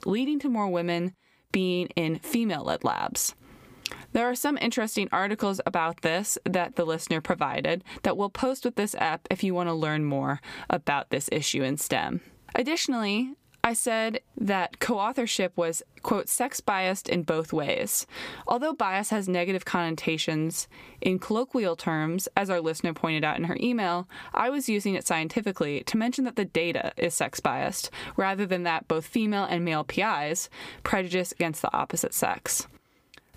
leading to more women being in female led labs. There are some interesting articles about this that the listener provided that we'll post with this app if you want to learn more about this issue in STEM. Additionally, I said that co authorship was. Quote, sex biased in both ways. Although bias has negative connotations in colloquial terms, as our listener pointed out in her email, I was using it scientifically to mention that the data is sex biased, rather than that both female and male PIs prejudice against the opposite sex.